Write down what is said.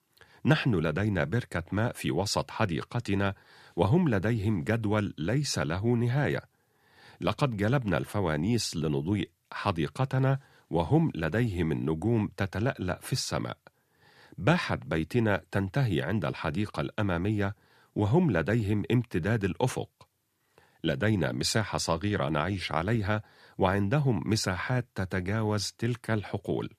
نحن لدينا بركة ماء في وسط حديقتنا وهم لديهم جدول ليس له نهاية. لقد جلبنا الفوانيس لنضيء حديقتنا، وهم لديهم النجوم تتلألأ في السماء. باحة بيتنا تنتهي عند الحديقة الأمامية، وهم لديهم امتداد الأفق. لدينا مساحة صغيرة نعيش عليها، وعندهم مساحات تتجاوز تلك الحقول.